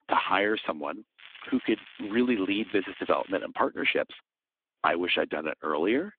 to hire someone who could really lead business development and partnerships i wish i'd done it earlier